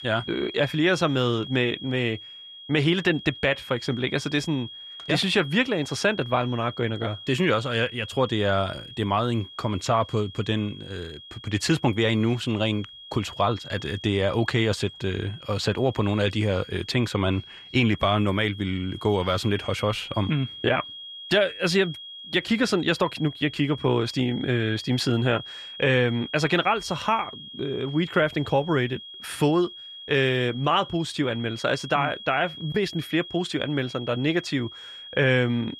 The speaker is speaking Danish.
ja. affiliere sig med, med med med hele den debat for eksempel ikke? Altså det, er sådan, ja. det synes jeg virkelig er interessant at Vejle Monark går ind og gør. Det synes jeg også og jeg, jeg tror det er det er meget en kommentar på på den øh, på, på det tidspunkt vi er i nu, rent kulturelt at, at det er okay at sætte øh, at sætte ord på nogle af de her øh, ting, som man egentlig bare normalt vil gå og være sådan lidt høs om. Mm. Ja. Ja, altså jeg ja, jeg kigger sådan, jeg står nu, jeg kigger på Steam øh, Steam siden her. Øhm, altså generelt så har øh, Weedcraft Incorporated fået øh, meget positive anmeldelser. Altså der, der er der flere positive anmeldelser, end der er negative. Øhm,